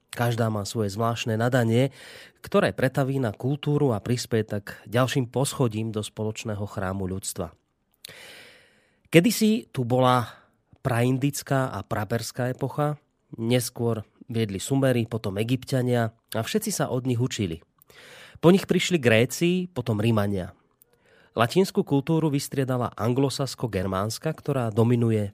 Každá má svoje zvláštne nadanie, ktoré pretaví na kultúru a prispie tak ďalším poschodím do spoločného chrámu ľudstva. Kedysi tu bola praindická a praberská epocha, neskôr viedli Sumery, potom Egyptiania a všetci sa od nich učili. Po nich prišli Gréci, potom Rímania. Latinskú kultúru vystriedala anglosasko-germánska, ktorá dominuje